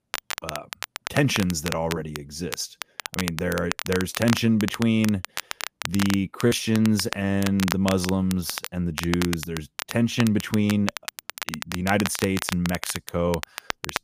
uh, tensions that already exist i mean there are, there's tension between the christians and the muslims and the jews there's tension between the united states and mexico there's